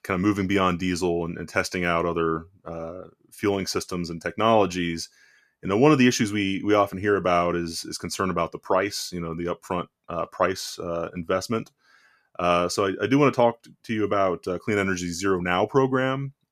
kind of moving beyond diesel and, and testing out other uh, fueling systems and technologies. You know, one of the issues we, we often hear about is, is concern about the price, you know, the upfront uh, price uh, investment. Uh, so i, I do want to talk to you about uh, clean energy zero now program,